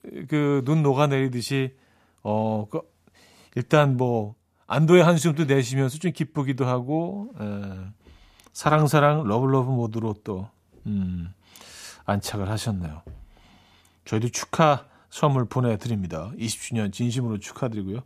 그, 눈 녹아내리듯이, 어, 일단 뭐, 안도의 한숨도 내쉬면서 좀 기쁘기도 하고, 에, 사랑사랑, 러블러브 모드로 또, 음, 안착을 하셨네요. 저희도 축하 선물 보내드립니다. 20주년 진심으로 축하드리고요.